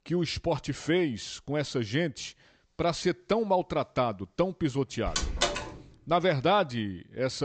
que o esporte fez com essa gente para ser tão maltratado, tão pisoteado. Na verdade,